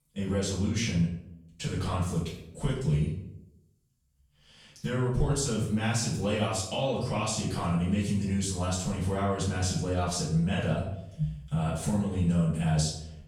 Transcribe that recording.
a resolution to the conflict quickly. There are reports of massive layoffs all across the economy, making the news in the last 24 hours massive layoffs at Meta, uh, formerly known as